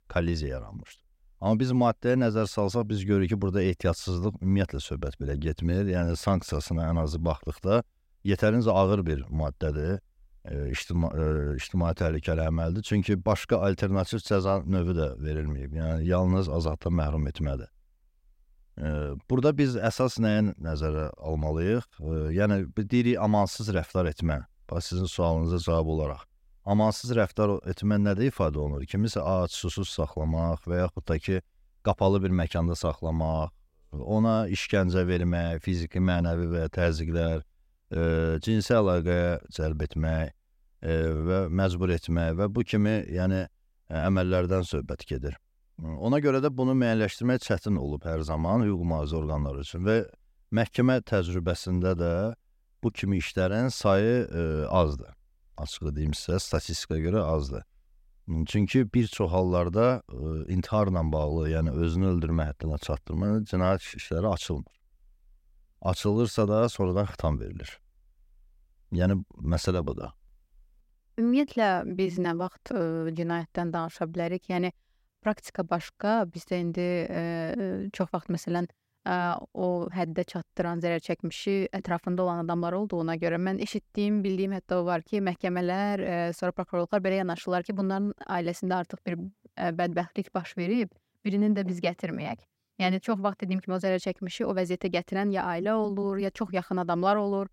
koliziya yaranmışdı. Amma biz maddəyə nəzər salsaq biz görürük ki, burada ehtiyatsızlıq ümumiyyətlə söhbət belə getmir. Yəni sanksi ona ən azı baxlıq da yetərincə ağır bir maddədir. İctimai təhlükəli əməldir. Çünki başqa alternativ cəza növü də verilməyib. Yəni yalnız azadlıqdan məhrum etmədir. Burada biz əsaslaya nəzər almalıyıq. Ə, yəni bir diri amansız rəftar etmə. Bu sizin sualınıza cavab olaraq Amanсыз rəftar etmək nədir ifadə olunur? Kimisə aç, susuz saxlamaq və ya hətta ki, qapalı bir məkanda saxlamaq, ona işgəncə vermək, fiziki, mənəvi və təzyiqlər, e, cinsi əlaqəyə cəlb etmək e, və məcbur etmək və bu kimi, yəni əməllərdən söhbət gedir. Ona görə də bunu müəyyənləşdirmək çətin olub hər zaman hüquq-mühafizə orqanları üçün və məhkəmə təcrübəsində də bu kimi işlərin sayı e, azdır açığı deyim sizə statistika görə azdır. Çünki bir çox hallarda intiharla bağlı, yəni özünü öldürmə həddinə çatdırmada cinayət işləri açılmır. Açılırsa da sonradan xitam verilir. Yəni məsələ budur. Ümumiyyətlə bizlə vaxt ə, cinayətdən danışa bilərik. Yəni praktika başqa, bizdə indi ə, çox vaxt məsələn ə o hətta çatdran zərər çəkmişi ətrafında olan adamlar olduğuna görə mən eşitdiyim, bildiyim hətta o var ki, məhkəmələr, sorpaqlorlar belə yanaşırlar ki, bunların ailəsində artıq bir bədbəxtlik baş verib, birinin də biz gətirməyək. Yəni çox vaxt dedim ki, o zərər çəkmişi o vəziyyətə gətirən ya ailə olur, ya çox yaxın adamlar olur.